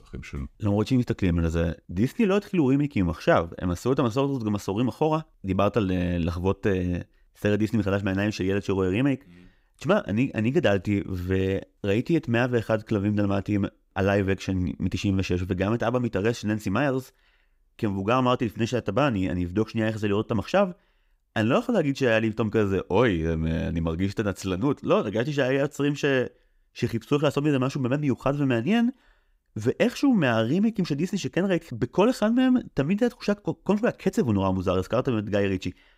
שלו. למרות שהם מסתכלים על זה, דיסני לא התחילו רימייקים עכשיו, הם עשו את המסורת הזאת גם עשורים אחורה. דיברת על לחוות סרט דיסני מחדש בעיניים של ילד שרואה רימייק. תשמע, אני גדלתי וראיתי את 101 כלבים דלמטיים עלייב אקשן מ-96 וגם את אבא מתארס של ננסי מיירס כמבוגר אמרתי לפני שאתה בא אני אבדוק שנייה איך זה לראות אותם עכשיו אני לא יכול להגיד שהיה לי פתאום כזה אוי, אני מרגיש את הנצלנות לא, הרגשתי שהיו יוצרים שחיפשו איך לעשות מזה משהו באמת מיוחד ומעניין ואיכשהו מהרימיקים של דיסני שכן, ראיתי, בכל אחד מהם תמיד הייתה תחושה, קודם כל הקצב הוא נורא מוזר, הזכרתם את גיא ריצ'י